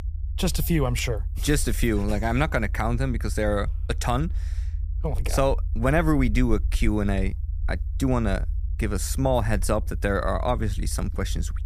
Just a few, I'm sure. Just a few. Like I'm not going to count them because there are a ton. Oh my god. So whenever we do a Q and I do want to. Give a small heads up that there are obviously some questions we